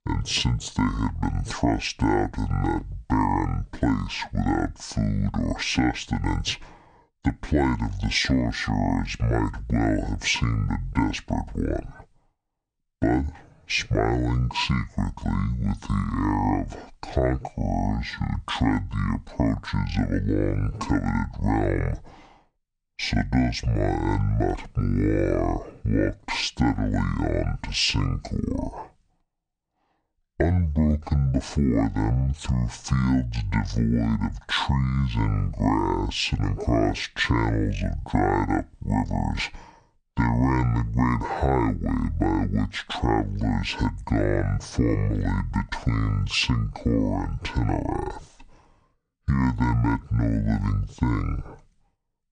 and since they had been thrust out in that barren place without food or sustenance the plight of the sorcerers might well have seemed a desperate one but smiling secretly with the air of conquerors who tread the approaches of a long coveted realm so Sodosma and Matmuar walked steadily on to Sincor. Unbroken before them, through fields devoid of trees and grass and across channels of dried up rivers, There ran the great highway by which travelers had gone formerly between Sincor and Tenerath. Here they met no living thing,